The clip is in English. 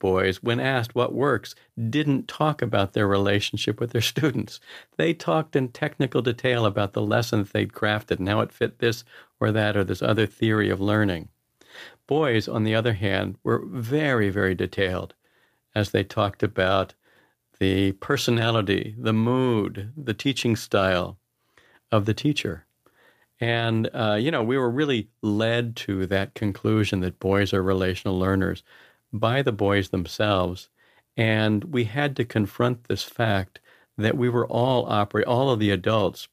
when asked what works, didn't talk about their relationship with their students. They talked in technical detail about the lesson they'd crafted. And how it fit this or that or this other theory of learning. Boys, on the other hand, were very very detailed, as they talked about. The personality, the mood, the teaching style of the teacher. And, uh, you know, we were really led to that conclusion that boys are relational learners by the boys themselves. And we had to confront this fact that we were all operating, all of the adults